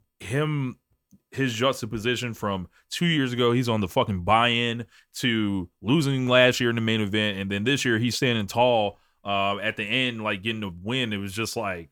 him, his juxtaposition from two years ago—he's on the fucking buy-in to losing last year in the main event, and then this year he's standing tall uh, at the end, like getting the win. It was just